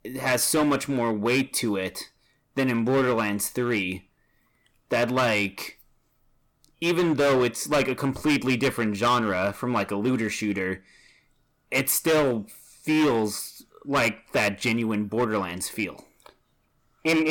it has so much more weight to it than in Borderlands 3 that like even though it's like a completely different genre from like a looter shooter it still feels like that genuine borderlands feel in